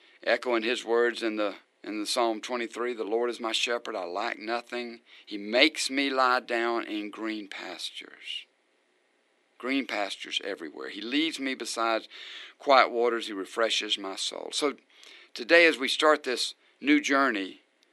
echoing his words in the in the Psalm 23. The Lord is my shepherd; I lack nothing. He makes me lie down in green pastures. Green pastures everywhere. He leads me beside quiet waters. He refreshes my soul. So, today, as we start this new journey